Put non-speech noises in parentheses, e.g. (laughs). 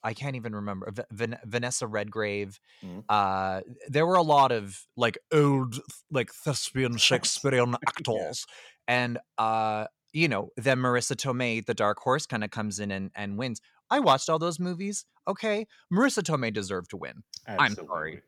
I can't even remember. V- Van- Vanessa Redgrave. Mm. Uh, there were a lot of like old, like thespian (laughs) Shakespearean (laughs) actors. Yeah. And, uh, you know, then Marissa Tomei, the dark horse, kind of comes in and, and wins. I watched all those movies. Okay. Marissa Tomei deserved to win. Absolutely. I'm sorry.